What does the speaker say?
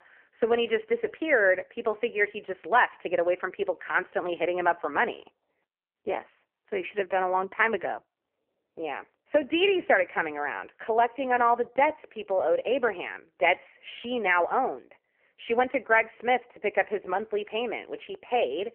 So when he just disappeared, people figured he just left to get away from people constantly hitting him up for money. Yes, that's what he should have done a long time ago. Yeah. So Didi started coming around, collecting on all the debts people owed Abraham, debts she now owned. She went to Greg Smith to pick up his monthly payment, which he paid,